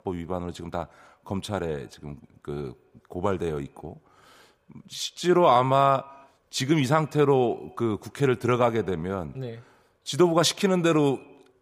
위반으로 지금 다 검찰에 지금 그 고발되어 있고 실제로 아마 지금 이 상태로 그 국회를 들어가게 되면 네. 지도부가 시키는 대로